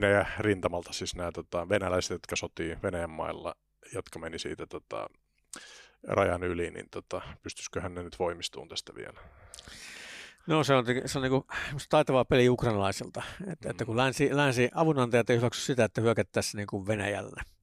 rintamalta, siis nämä tata, venäläiset, jotka sotii Venäjän mailla, jotka meni siitä tata, rajan yli, niin tota, ne nyt voimistuun tästä vielä? No se on se on, se, on, se, on, se on, se on taitavaa peli ukrainalaisilta, Et, mm. että, kun länsi, länsi avunantajat ei hyväksy sitä, että hyökättäisiin niin Venäjällä